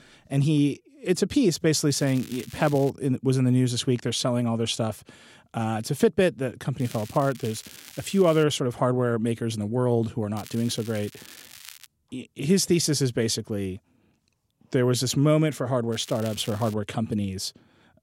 And he, it's a piece basically saying Pebble in, was in the news this week. They're selling all their stuff. Uh, it's a Fitbit. The company fell apart. There's a few other sort of hardware makers in the world who are not doing so great. His thesis is basically. There was this moment for hardware startups for hardware companies,